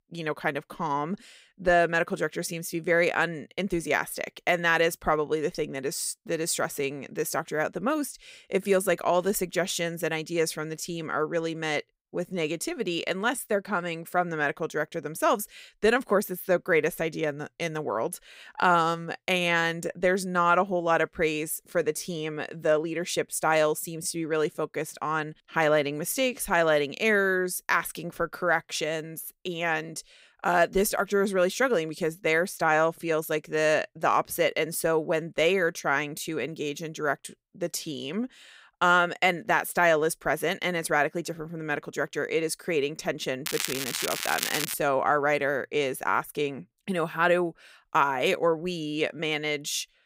you know kind of calm the medical director seems to be very unenthusiastic and that is probably the thing that is that is stressing this doctor out the most it feels like all the suggestions and ideas from the team are really met with negativity, unless they're coming from the medical director themselves, then of course it's the greatest idea in the in the world. Um, and there's not a whole lot of praise for the team. The leadership style seems to be really focused on highlighting mistakes, highlighting errors, asking for corrections. And uh, this doctor is really struggling because their style feels like the the opposite. And so when they are trying to engage and direct the team. Um, and that style is present, and it's radically different from the medical director. It is creating tension between the two of them, and so our writer is asking, you know, how do I or we manage